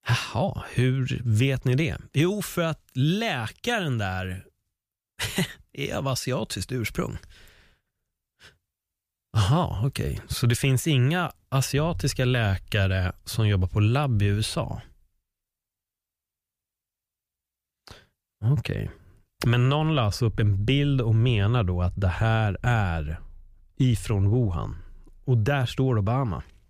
Jaha, hur vet ni det? Jo, för att läkaren där är av asiatiskt ursprung. Jaha, okej. Okay. Så det finns inga asiatiska läkare som jobbar på labb i USA? Okej. Okay. Men någon la upp en bild och menar då att det här är ifrån Wuhan. Och där står Obama.